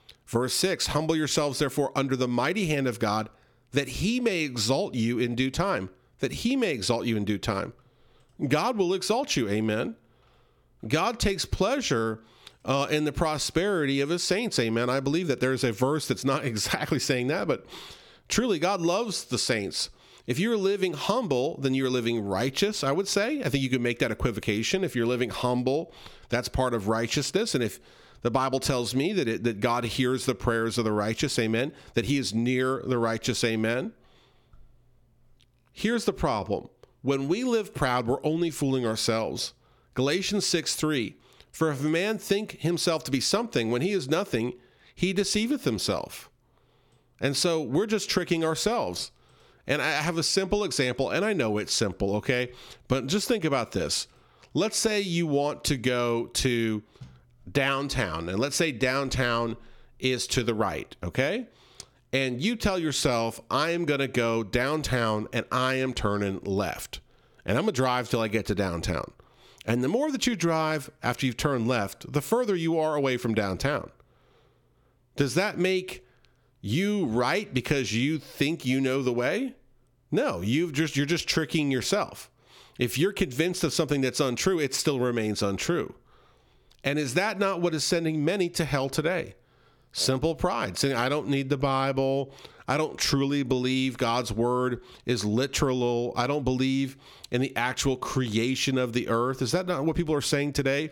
verse 6, humble yourselves, therefore, under the mighty hand of God, that he may exalt you in due time. That he may exalt you in due time. God will exalt you. Amen god takes pleasure uh, in the prosperity of his saints amen i believe that there's a verse that's not exactly saying that but truly god loves the saints if you're living humble then you're living righteous i would say i think you can make that equivocation if you're living humble that's part of righteousness and if the bible tells me that, it, that god hears the prayers of the righteous amen that he is near the righteous amen here's the problem when we live proud we're only fooling ourselves Galatians 6:3 For if a man think himself to be something when he is nothing, he deceiveth himself. And so we're just tricking ourselves. And I have a simple example and I know it's simple, okay? But just think about this. Let's say you want to go to downtown and let's say downtown is to the right, okay? And you tell yourself, I am going to go downtown and I am turning left. And I'm going to drive till I get to downtown. And the more that you drive after you've turned left, the further you are away from downtown. Does that make you right because you think you know the way? No, you've just, you're just tricking yourself. If you're convinced of something that's untrue, it still remains untrue. And is that not what is sending many to hell today? Simple pride, saying, I don't need the Bible. I don't truly believe God's word is literal. I don't believe. And the actual creation of the earth. Is that not what people are saying today?